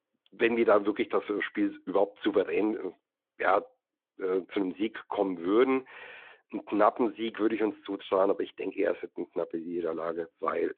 wenn wir dann wirklich das Spiel überhaupt souverän äh, ja, äh, zu einem Sieg kommen würden. Einen knappen Sieg würde ich uns zutrauen, aber ich denke eher, es wird eine knappe Niederlage, weil